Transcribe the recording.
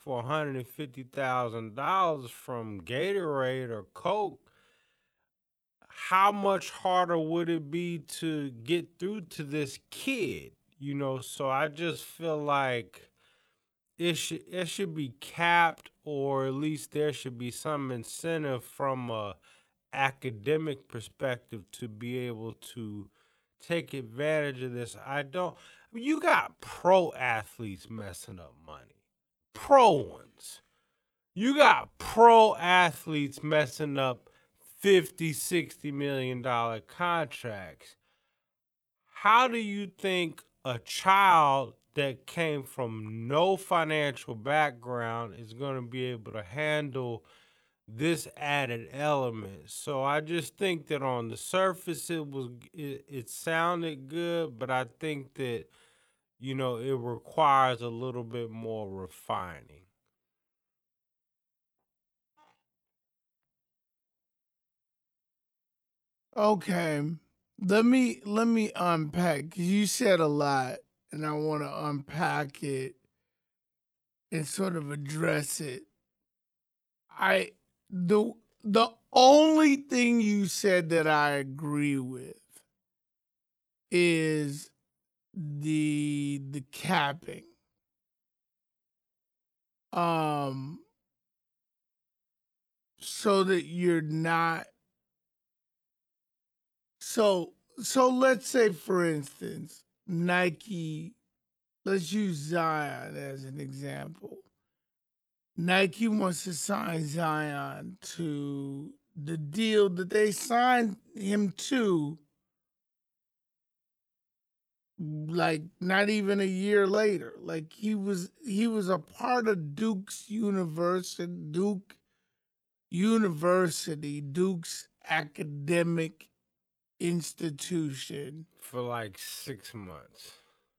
for one hundred and fifty thousand dollars from Gatorade or Coke. How much harder would it be to get through to this kid? you know, so I just feel like it should it should be capped or at least there should be some incentive from a academic perspective to be able to take advantage of this. I don't I mean, you got pro athletes messing up money, pro ones. You got pro athletes messing up $50, $60 million contracts. How do you think a child that came from no financial background is going to be able to handle this added element? So I just think that on the surface it was it, it sounded good, but I think that you know it requires a little bit more refining. Okay. Let me let me unpack because you said a lot and I want to unpack it and sort of address it. I the the only thing you said that I agree with is the the capping um so that you're not so so let's say for instance Nike let's use Zion as an example Nike wants to sign Zion to the deal that they signed him to like not even a year later like he was he was a part of Duke's university Duke University Duke's academic institution for like 6 months